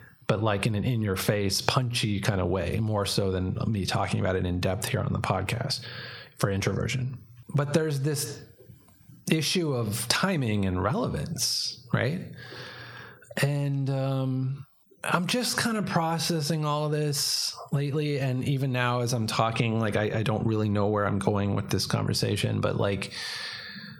but like in an in your face, punchy kind of way, more so than me talking about it in depth here on the podcast for introversion. But there's this. Issue of timing and relevance, right? And um, I'm just kind of processing all of this lately. And even now, as I'm talking, like I, I don't really know where I'm going with this conversation, but like